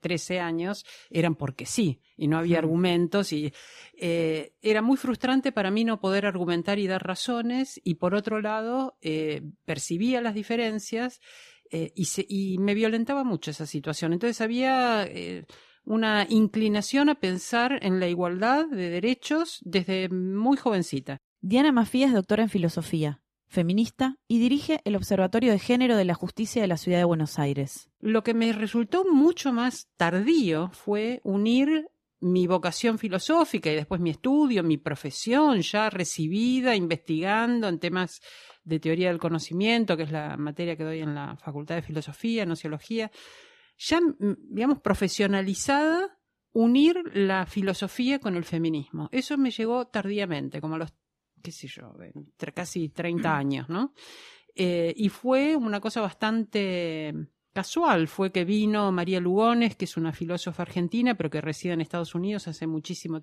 13 años, eran porque sí, y no había uh-huh. argumentos, y eh, era muy frustrante para mí no poder argumentar y dar razones, y por otro lado, eh, percibía las diferencias. Eh, y, se, y me violentaba mucho esa situación. Entonces había eh, una inclinación a pensar en la igualdad de derechos desde muy jovencita. Diana Mafía es doctora en filosofía feminista y dirige el Observatorio de Género de la Justicia de la Ciudad de Buenos Aires. Lo que me resultó mucho más tardío fue unir mi vocación filosófica y después mi estudio, mi profesión ya recibida, investigando en temas de teoría del conocimiento, que es la materia que doy en la Facultad de Filosofía, en sociología ya, digamos, profesionalizada, unir la filosofía con el feminismo. Eso me llegó tardíamente, como a los, qué sé yo, casi 30 años, ¿no? Eh, y fue una cosa bastante... Casual, fue que vino María Lugones, que es una filósofa argentina, pero que reside en Estados Unidos hace muchísimo